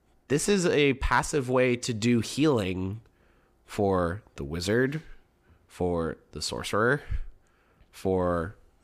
This is a passive way to do healing for the wizard, for the sorcerer, for.